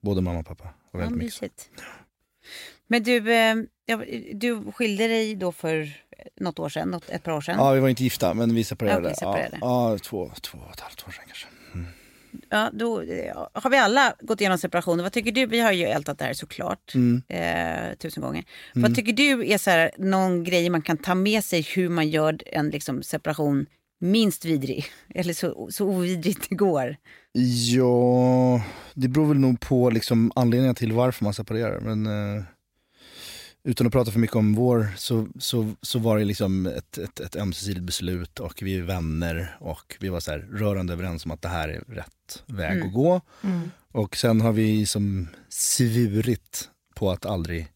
både mamma och pappa. Ja, mycket men du, ja, du skilde dig då för Något år sedan, ett par år sedan? Ja, vi var inte gifta men vi separerade. Okay, separerade. Ja, ja, två, två och ett halvt år sedan kanske. Ja, då ja, har vi alla gått igenom separationer. Vad tycker du? Vi har ju ältat det här såklart. Mm. Eh, tusen gånger. Mm. Vad tycker du är så här, någon grej man kan ta med sig hur man gör en liksom, separation minst vidrig? Eller så, så ovidrigt det går? Ja, det beror väl nog på liksom, anledningen till varför man separerar. Men, eh... Utan att prata för mycket om vår så, så, så var det liksom ett ömsesidigt ett beslut och vi är vänner och vi var så här rörande överens om att det här är rätt väg mm. att gå. Mm. Och sen har vi liksom svurit på att aldrig